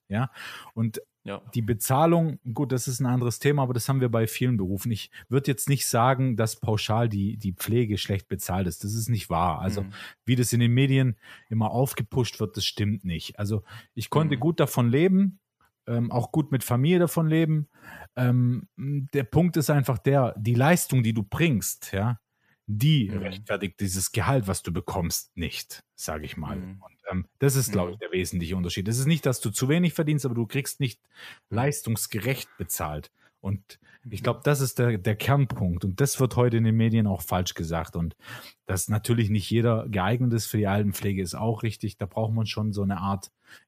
ja. Und ja. Die Bezahlung, gut, das ist ein anderes Thema, aber das haben wir bei vielen Berufen. Ich würde jetzt nicht sagen, dass pauschal die, die Pflege schlecht bezahlt ist. Das ist nicht wahr. Also, mhm. wie das in den Medien immer aufgepusht wird, das stimmt nicht. Also, ich konnte mhm. gut davon leben, ähm, auch gut mit Familie davon leben. Ähm, der Punkt ist einfach der, die Leistung, die du bringst, ja, die mhm. rechtfertigt dieses Gehalt, was du bekommst, nicht, sage ich mal. Mhm. Das ist, glaube ich, der wesentliche Unterschied. Es ist nicht, dass du zu wenig verdienst, aber du kriegst nicht leistungsgerecht bezahlt. Und ich glaube, das ist der, der Kernpunkt. Und das wird heute in den Medien auch falsch gesagt. Und dass natürlich nicht jeder geeignet ist für die Altenpflege, ist auch richtig. Da braucht man schon so eine Art,